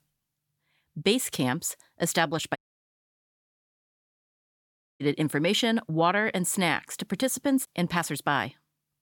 base camps established by distributed information water and snacks to participants and passersby